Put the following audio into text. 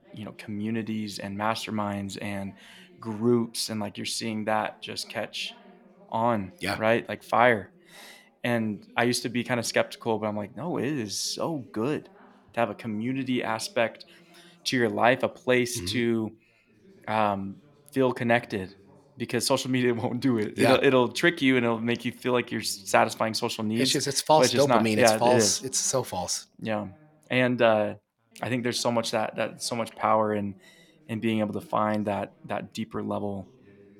you know communities and masterminds and groups and like you're seeing that just catch on. Yeah. Right. Like fire. And I used to be kind of skeptical, but I'm like, no, it is so good to have a community aspect to your life, a place mm-hmm. to, um, feel connected because social media won't do it. Yeah. It'll, it'll trick you and it'll make you feel like you're satisfying social needs. It's just, it's false it's just dopamine. Not, yeah, it's false. It it's so false. Yeah. And, uh, I think there's so much that, so much power in, in being able to find that, that deeper level.